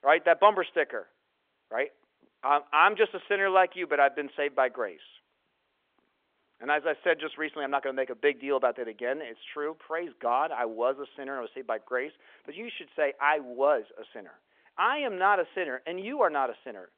right that bumper sticker right i'm just a sinner like you but i've been saved by grace and as I said just recently, I'm not going to make a big deal about that again. It's true. Praise God. I was a sinner. I was saved by grace. But you should say, I was a sinner. I am not a sinner. And you are not a sinner.